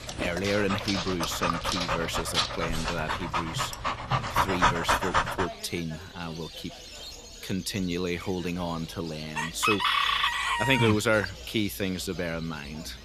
earlier in Hebrews some key verses that play into that Hebrews. I think three verse four, fourteen. Uh, we'll keep continually holding on to land. So, I think those are key things to bear in mind.